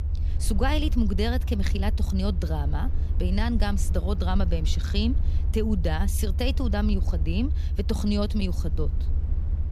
סוגה עילית מוגדרת כמכילת תוכניות דרמה, בינן גם סדרות דרמה בהמשכים, תעודה, סרטי תעודה מיוחדים ותוכניות מיוחדות.